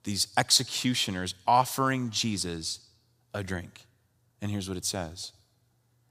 these executioners offering Jesus a drink. And here's what it says